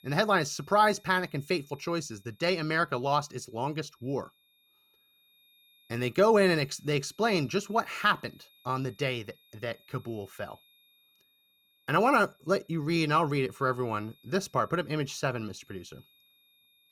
and the headline is "Surprise, Panic, and Fateful Choices: The Day America Lost Its Longest War." And they go in and ex- they explain just what happened on the day that, that Kabul fell. And I want to let you read, and I'll read it for everyone this part. Put up image seven, Mr. Producer.